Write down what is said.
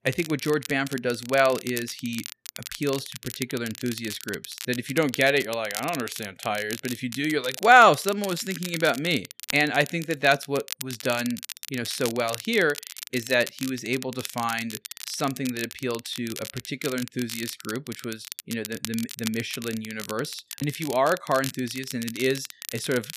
I think what George Bamford does well is he appeals to particular enthusiast groups. That if you don't get it, you're like, I don't understand tires. But if you do, you're like, Wow, someone was thinking about me. And I think that that's what was done, you know, so well here is that he was able to find something that appealed to a particular enthusiast group, which was, you know, the the, the Michelin universe. And if you are a car enthusiast, and it is a sort of